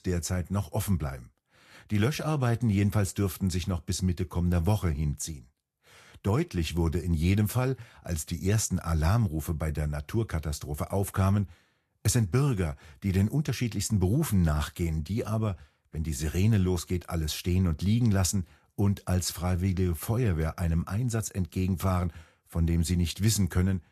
derzeit noch offen bleiben. Die Löscharbeiten jedenfalls dürften sich noch bis Mitte kommender Woche hinziehen. Deutlich wurde in jedem Fall, als die ersten Alarmrufe bei der Naturkatastrophe aufkamen, es sind Bürger, die den unterschiedlichsten Berufen nachgehen, die aber, wenn die Sirene losgeht, alles stehen und liegen lassen und als freiwillige Feuerwehr einem Einsatz entgegenfahren, von dem sie nicht wissen können,